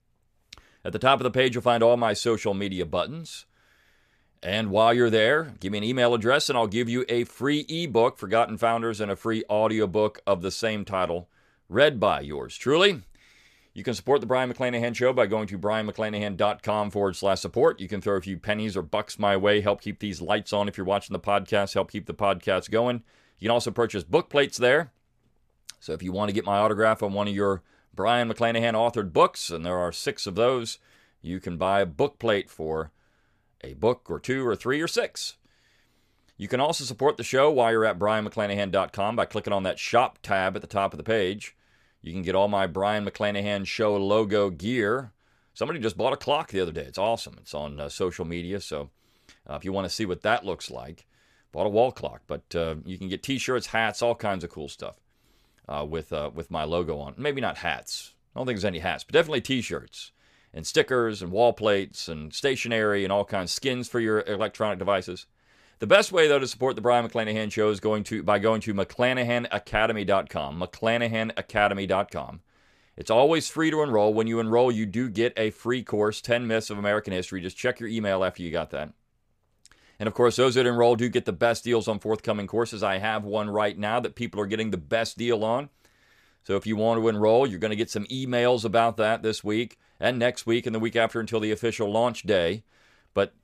At the top of the page, you'll find all my social media buttons. And while you're there, give me an email address and I'll give you a free ebook, Forgotten Founders, and a free audiobook of the same title. Read by yours truly. You can support the Brian McClanahan show by going to brianmcclanahan.com forward slash support. You can throw a few pennies or bucks my way, help keep these lights on if you're watching the podcast, help keep the podcast going. You can also purchase book plates there. So if you want to get my autograph on one of your Brian McClanahan authored books, and there are six of those, you can buy a book plate for a book or two or three or six. You can also support the show while you're at brianmcclanahan.com by clicking on that shop tab at the top of the page. You can get all my Brian McClanahan Show logo gear. Somebody just bought a clock the other day. It's awesome. It's on uh, social media. So uh, if you want to see what that looks like, bought a wall clock. But uh, you can get t shirts, hats, all kinds of cool stuff uh, with, uh, with my logo on. Maybe not hats. I don't think there's any hats, but definitely t shirts and stickers and wall plates and stationery and all kinds of skins for your electronic devices. The best way though to support the Brian McClanahan show is going to by going to mclanahanacademy.com, mclanahanacademy.com. It's always free to enroll When you enroll, you do get a free course, 10 myths of American History. Just check your email after you got that. And of course those that enroll do get the best deals on forthcoming courses. I have one right now that people are getting the best deal on. So if you want to enroll, you're going to get some emails about that this week and next week and the week after until the official launch day but